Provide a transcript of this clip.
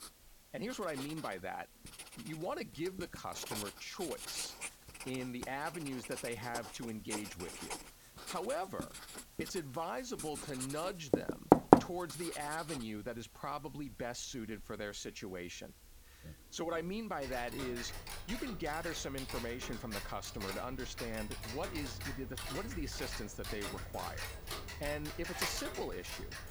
And here's what I mean by that you want to give the customer choice in the avenues that they have to engage with you. However, it's advisable to nudge them towards the avenue that is probably best suited for their situation. Okay. So, what I mean by that is, you can gather some information from the customer to understand what is the, the, what is the assistance that they require. And if it's a simple issue,